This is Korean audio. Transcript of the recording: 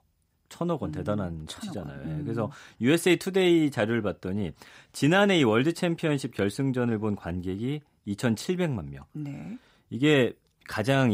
천억 원, 대단한 숫이잖아요. 음, 음. 그래서, USA Today 자료를 봤더니, 지난해 이 월드 챔피언십 결승전을 본 관객이 2,700만 명. 네. 이게 가장